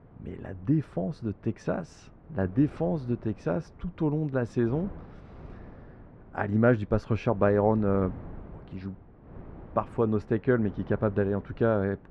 mais la défense de Texas, la défense de Texas tout au long de la saison, à l'image du pass rusher Byron, euh, bon, qui joue parfois nos mais qui est capable d'aller en tout cas